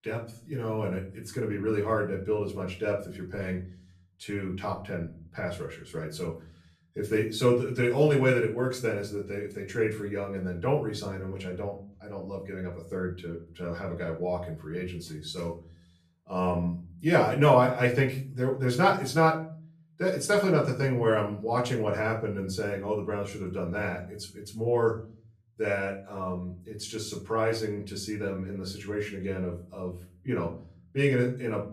depth, you know, and it, it's gonna be really hard to build as much depth if you're paying two top ten pass rushers, right? So if they so the, the only way that it works then is that they if they trade for young and then don't resign him, which I don't I don't love giving up a third to to have a guy walk in free agency. So um yeah, no, I, I think there there's not it's not it's definitely not the thing where I'm watching what happened and saying, Oh, the Browns should have done that. It's it's more that um it's just surprising to see them in the situation again of of you know being in a, in a,